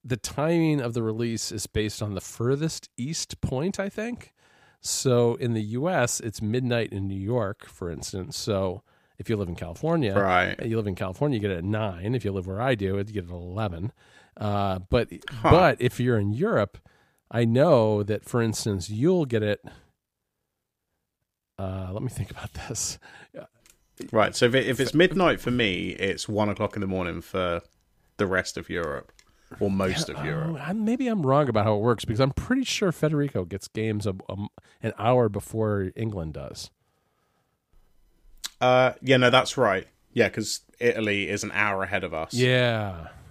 the timing of the release is based on the furthest east point. I think so. In the U.S., it's midnight in New York, for instance. So if you live in California, right. you live in California, you get it at nine. If you live where I do, it get it at eleven. Uh, but huh. but if you're in Europe, I know that for instance, you'll get it. Uh, let me think about this. Right. So if, it, if it's midnight for me, it's one o'clock in the morning for the rest of Europe or most yeah, of Europe. Oh, I'm, maybe I'm wrong about how it works because I'm pretty sure Federico gets games a, a, an hour before England does. Uh, yeah, no, that's right. Yeah, because Italy is an hour ahead of us. Yeah.